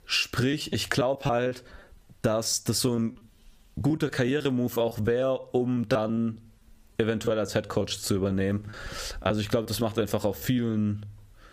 sprich, ich glaube halt, dass das so ein guter Karrieremove auch wäre, um dann eventuell als Head Coach zu übernehmen. Also ich glaube, das macht einfach auf vielen,